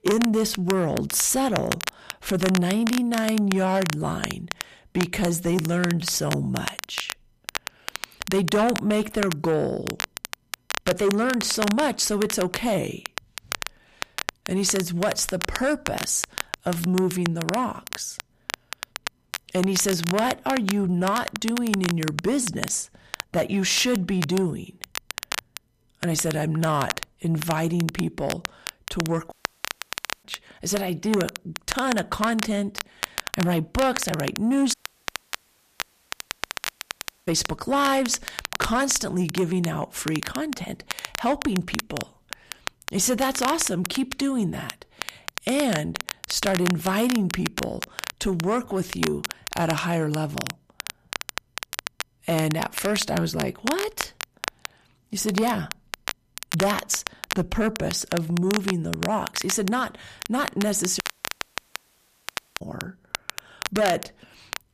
in this world settle for the 99 yard line because they learned so much. They don't make their goal, but they learned so much, so it's okay. And he says, What's the purpose of moving the rocks? And he says, What are you not doing in your business that you should be doing? And I said, I'm not inviting people to work much. I said, I do a ton of content. I write books, I write newsletters, Facebook Lives, constantly giving out free content, helping people. He said, That's awesome. Keep doing that and start inviting people to work with you at a higher level. And at first I was like, What? He said, Yeah, that's the purpose of moving the rocks. He said, Not, not necessarily anymore. But